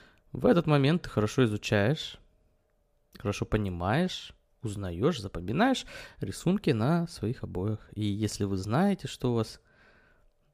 В этот момент ты хорошо изучаешь, хорошо понимаешь, узнаешь, запоминаешь рисунки на своих обоях. И если вы знаете, что у вас...